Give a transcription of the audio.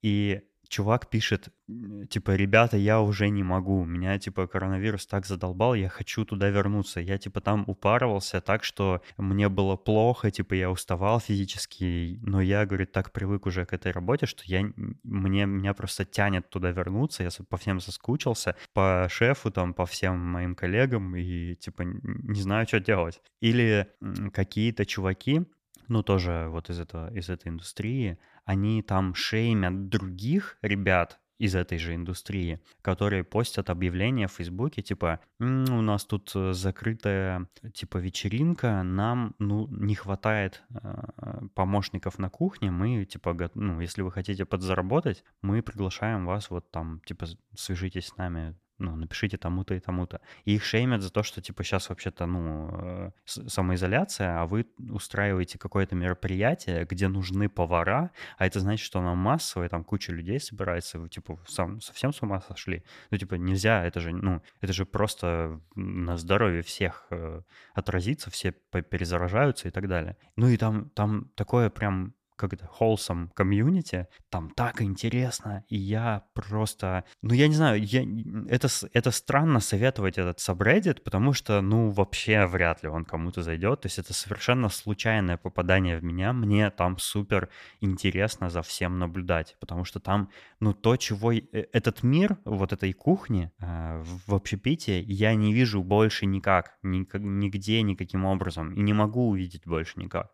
и чувак пишет, типа, ребята, я уже не могу, меня, типа, коронавирус так задолбал, я хочу туда вернуться, я, типа, там упарывался так, что мне было плохо, типа, я уставал физически, но я, говорит, так привык уже к этой работе, что я, мне, меня просто тянет туда вернуться, я по всем соскучился, по шефу там, по всем моим коллегам и, типа, не знаю, что делать. Или какие-то чуваки, ну тоже вот из этого из этой индустрии они там шеймят других ребят из этой же индустрии, которые постят объявления в фейсбуке типа у нас тут закрытая, типа вечеринка, нам ну не хватает э, помощников на кухне, мы типа готов... ну если вы хотите подзаработать, мы приглашаем вас вот там типа свяжитесь с нами ну, напишите тому-то и тому-то. И их шеймят за то, что, типа, сейчас вообще-то, ну, самоизоляция, а вы устраиваете какое-то мероприятие, где нужны повара, а это значит, что она массовая, там куча людей собирается, и вы, типа, сам, совсем с ума сошли. Ну, типа, нельзя, это же, ну, это же просто на здоровье всех отразится, все перезаражаются и так далее. Ну, и там, там такое прям как это, wholesome комьюнити, там так интересно, и я просто... Ну, я не знаю, я... Это, это странно советовать этот сабреддит, потому что, ну, вообще вряд ли он кому-то зайдет, то есть это совершенно случайное попадание в меня, мне там супер интересно за всем наблюдать, потому что там, ну, то, чего... Этот мир, вот этой кухни в общепитии, я не вижу больше никак, нигде, никаким образом, и не могу увидеть больше никак,